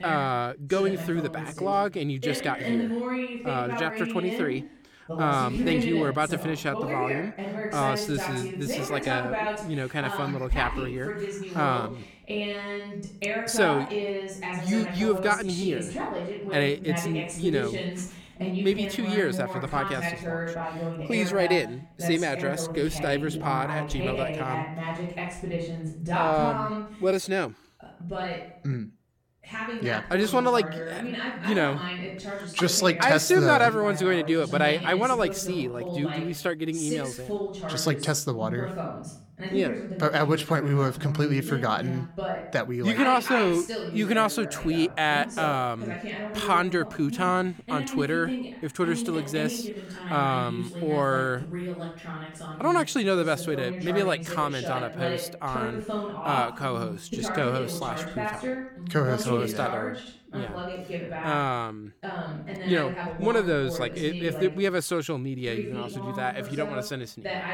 uh, going through the backlog and you just got here, uh, chapter 23. Um, thank you. We're about to finish out the volume. Uh, so this is, this is like a, you know, kind of fun little capper here. Um, so you, you have gotten here and it, it's, you know, maybe two years after the podcast is launched. Please write in same address, ghostdiverspod at gmail.com. Um, let us know. Mm. Yeah, I just want to like, you know, just like test I assume the, not everyone's going to do it, but I, I want to like see like do do we start getting emails in? Just like test the water. Yeah, but at which point we will have completely forgotten that we. You like, can also you can also tweet at um, ponderputon on Twitter if Twitter still exists. Um, or I don't actually know the best way to maybe like comment on a post on. Uh, co host, just co host slash puton. Co host Yeah. Um you know, one of those, like if, if we have a social media, you can also do that. If you don't want to send us an email.